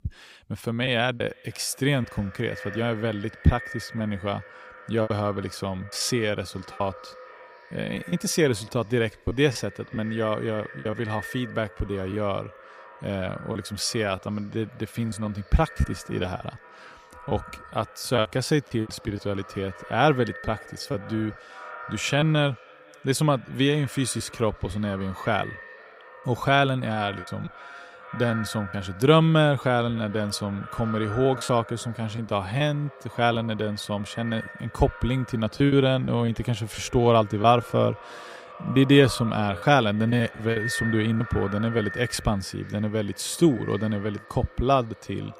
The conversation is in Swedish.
Men för mig är det extremt konkret. För att jag är en väldigt praktisk människa. Jag behöver liksom se resultat. Eh, inte se resultat direkt på det sättet. Men jag, jag, jag vill ha feedback på det jag gör. Eh, och liksom se att ja, men det, det finns något praktiskt i det här. Och att söka sig till spiritualitet är väldigt praktiskt. För att du, du känner det är som att vi är en fysisk kropp och så är vi en själ. Och själen är liksom den som kanske drömmer, själen är den som kommer ihåg saker som kanske inte har hänt, själen är den som känner en koppling till naturen och inte kanske förstår alltid varför. Det är det som är själen. Den är, som du är inne på, den är väldigt expansiv. Den är väldigt stor och den är väldigt kopplad till